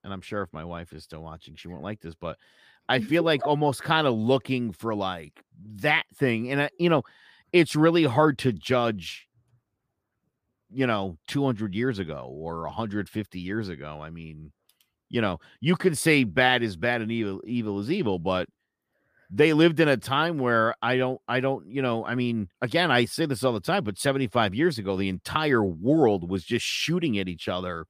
And I'm sure if my wife is still watching, she won't like this, but I feel like almost kind of looking for like that thing. And, I, you know, it's really hard to judge. You know, two hundred years ago or hundred fifty years ago, I mean, you know you could say bad is bad and evil evil is evil, but they lived in a time where i don't I don't you know I mean again, I say this all the time, but seventy five years ago the entire world was just shooting at each other